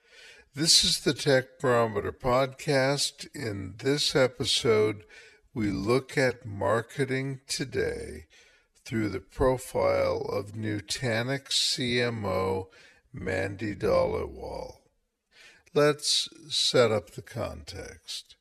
This is the Tech Barometer Podcast. In this episode, we look at marketing today through the profile of Nutanix CMO Mandy Dollywall. Let's set up the context.